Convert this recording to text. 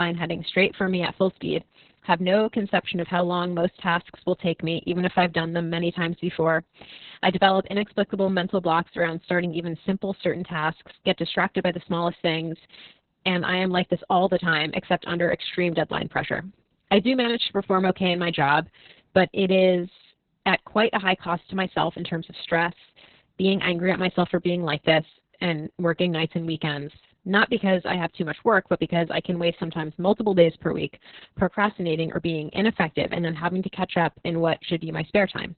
heading straight for me at full speed have no conception of how long most tasks will take me even if i've done them many times before i develop inexplicable mental blocks around starting even simple certain tasks get distracted by the smallest things and I am like this all the time, except under extreme deadline pressure. I do manage to perform okay in my job, but it is at quite a high cost to myself in terms of stress, being angry at myself for being like this and working nights and weekends, not because I have too much work, but because I can waste sometimes multiple days per week procrastinating or being ineffective and then having to catch up in what should be my spare time.